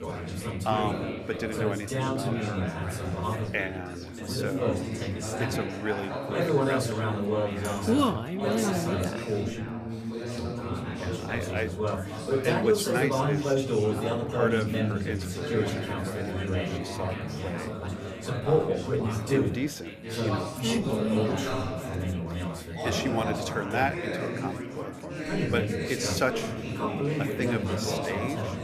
Um, but didn't know anything about her and so it's a really great graphic novel cool uh, i really want to read really... that yeah I, I and what's nice is uh, part of her inspiration of writing it was she saw the play um, indecent you know from mm-hmm. paul vogel and she wanted to turn that into a comic book but it's such a thing of the stage